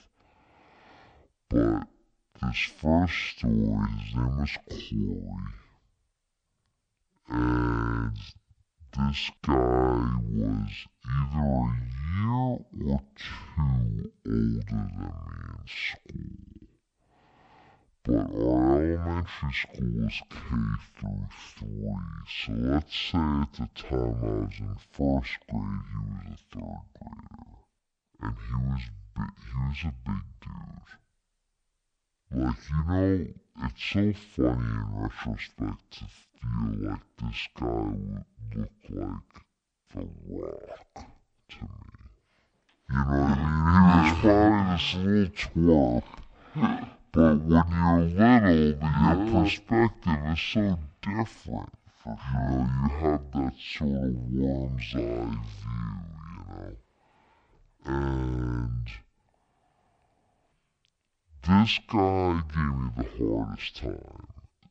But this first story, his name was Corey. And this guy was either a year or two older than me in school. But our elementary school was K through three. So let's say at the time I was in first grade, he was a third grader. And he was, bi- he was a big dude. Like, you know, it's so funny in retrospect to feel like this guy would look like the rock to me you know what i mean he yeah. was probably this little twerp but when you're little the, yeah. your perspective is so different for sure you know you have that sort of worm's eye view you know and this guy gave me the hardest time